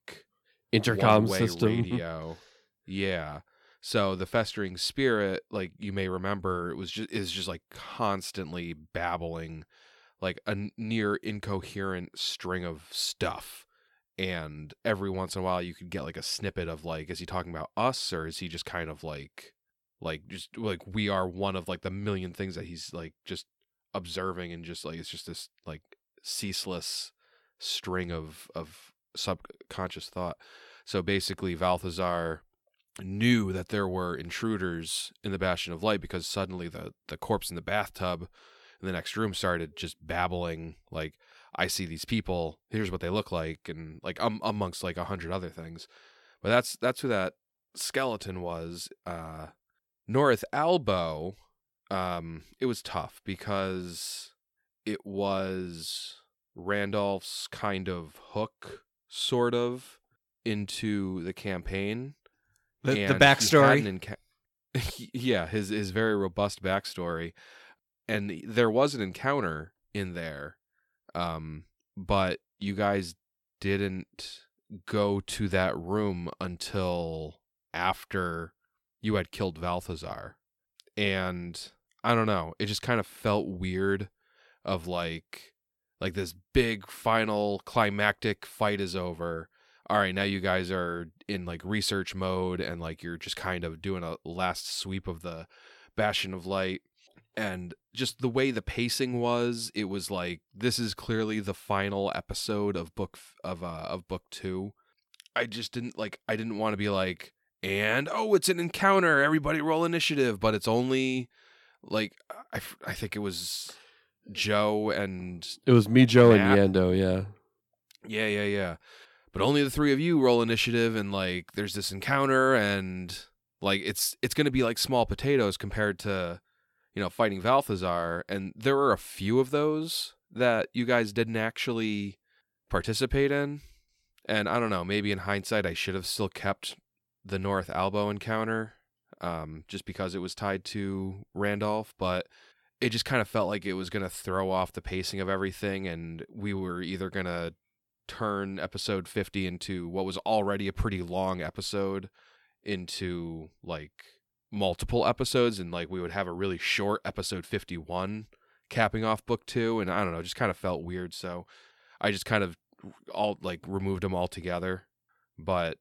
intercom system. Yeah. So the festering spirit, like you may remember, was just is just like constantly babbling, like a near incoherent string of stuff. And every once in a while you could get like a snippet of like is he talking about us, or is he just kind of like like just like we are one of like the million things that he's like just observing and just like it's just this like ceaseless string of of subconscious thought, so basically Valthazar knew that there were intruders in the bastion of light because suddenly the the corpse in the bathtub in the next room started just babbling like i see these people here's what they look like and like um, amongst like a hundred other things but that's that's who that skeleton was uh north albo um it was tough because it was randolph's kind of hook sort of into the campaign the and the backstory enc- yeah his, his very robust backstory and the, there was an encounter in there um but you guys didn't go to that room until after you had killed Valthazar and i don't know it just kind of felt weird of like like this big final climactic fight is over all right now you guys are in like research mode and like you're just kind of doing a last sweep of the bastion of light and just the way the pacing was, it was like this is clearly the final episode of book f- of uh, of book two. I just didn't like. I didn't want to be like, and oh, it's an encounter. Everybody roll initiative, but it's only like I, I think it was Joe and it was me, Joe Pat. and Yendo, yeah, yeah, yeah, yeah. But only the three of you roll initiative, and like there's this encounter, and like it's it's going to be like small potatoes compared to. You know, fighting Valthazar, and there were a few of those that you guys didn't actually participate in, and I don't know. Maybe in hindsight, I should have still kept the North Albo encounter, um, just because it was tied to Randolph. But it just kind of felt like it was going to throw off the pacing of everything, and we were either going to turn episode fifty into what was already a pretty long episode into like multiple episodes and like we would have a really short episode 51 capping off book two and i don't know it just kind of felt weird so i just kind of all like removed them all together but